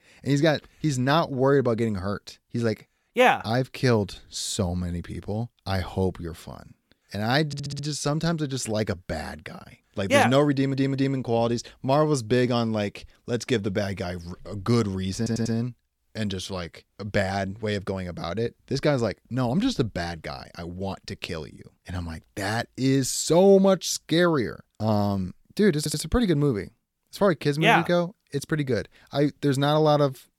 And he's got, he's not worried about getting hurt. He's like, yeah, I've killed so many people. I hope you're fun, and I just sometimes I just like a bad guy. Like yeah. there's no redeeming qualities. Marvel's big on like let's give the bad guy a good reason and just like a bad way of going about it. This guy's like, no, I'm just a bad guy. I want to kill you, and I'm like, that is so much scarier, um, dude. It's a pretty good movie as far as kids movies yeah. go. It's pretty good. I there's not a lot of